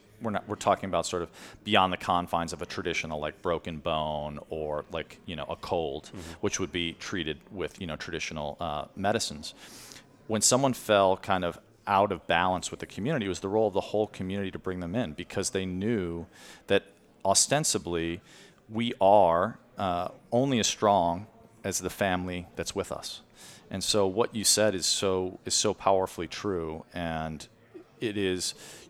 we're not we're talking about sort of beyond the confines of a traditional like broken bone or like you know a cold, mm-hmm. which would be treated with you know traditional uh, medicines. When someone fell kind of out of balance with the community, it was the role of the whole community to bring them in because they knew that ostensibly we are uh, only as strong as the family that's with us and so what you said is so is so powerfully true and it is